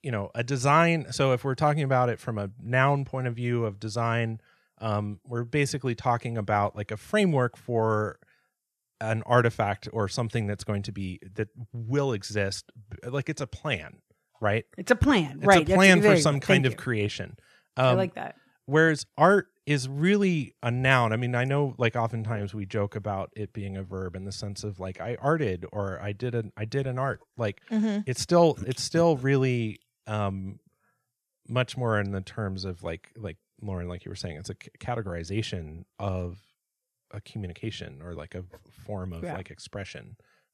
you know, a design. So, if we're talking about it from a noun point of view of design, um, we're basically talking about like a framework for an artifact or something that's going to be that will exist. Like it's a plan, right? It's a plan, it's right? It's a plan that's for some well. kind you. of creation. Um, I like that. Whereas art is really a noun. I mean, I know, like, oftentimes we joke about it being a verb in the sense of like, I arted or I did an, I did an art. Like, mm-hmm. it's still, it's still really. Um, much more in the terms of like like Lauren like you were saying it's a c- categorization of a communication or like a v- form of yeah. like expression.